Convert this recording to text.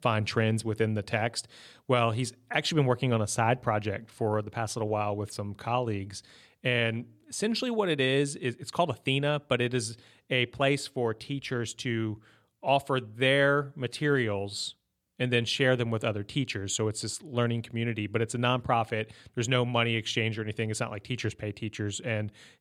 find trends within the text well he's actually been working on a side project for the past little while with some colleagues and Essentially, what it is, is it's called Athena, but it is a place for teachers to offer their materials and then share them with other teachers. So it's this learning community, but it's a nonprofit. There's no money exchange or anything. It's not like teachers pay teachers. And